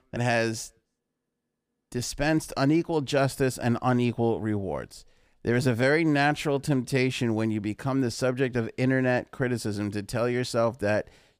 that has dispensed unequal justice and unequal rewards. There is a very natural temptation when you become the subject of internet criticism to tell yourself that